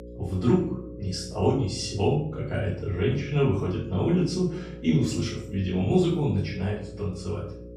Вдруг... Ни с того, ни с сего какая-то женщина выходит на улицу и, услышав, видимо, музыку, начинает танцевать.